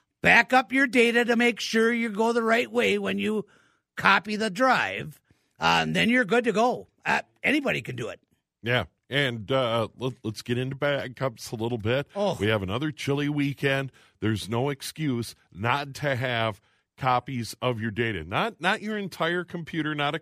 back up your data to make sure you go the right way when you copy the drive, uh, and then you're good to go anybody can do it yeah and uh let's get into backups a little bit Ugh. we have another chilly weekend there's no excuse not to have copies of your data not not your entire computer not a